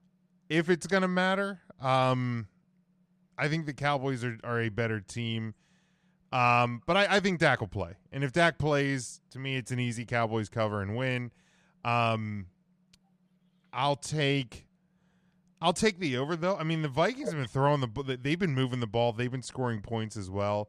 if it's going to matter. Um, I think the Cowboys are, are a better team, um, but I, I think Dak will play. And if Dak plays, to me, it's an easy Cowboys cover and win. Um, I'll take, I'll take the over though. I mean, the Vikings have been throwing the they've been moving the ball. They've been scoring points as well.